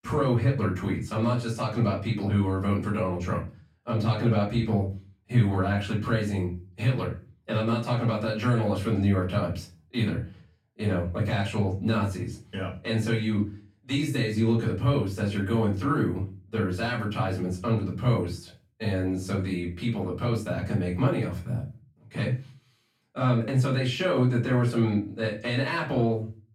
pro Hitler tweets. I'm not just talking about people who are voting for Donald Trump. I'm talking about people who were actually praising Hitler. And I'm not talking about that journalist from the New York Times either. You know, like actual Nazis. Yeah. And so you these days you look at the post as you're going through, there's advertisements under the post and so the people that post that can make money off of that. Okay? Um and so they showed that there was some an Apple